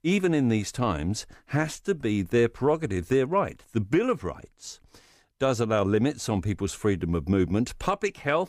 even in these times has to be their prerogative their right the bill of rights does allow limits on people's freedom of movement public